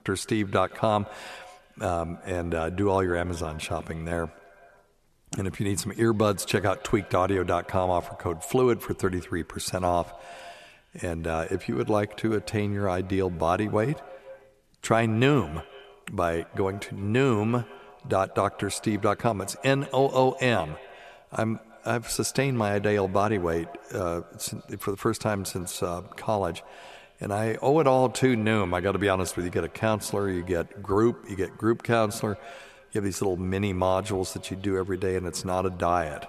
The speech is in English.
and uh, do all your Amazon shopping there. And if you need some earbuds, check out tweakedaudio.com, offer code FLUID for 33% off. And uh, if you would like to attain your ideal body weight, try Noom by going to Noom.drsteve.com. It's N O O M. I'm, I've sustained my ideal body weight uh, for the first time since uh, college, and I owe it all to Noom. I got to be honest with you. You get a counselor, you get group, you get group counselor. You have these little mini modules that you do every day, and it's not a diet.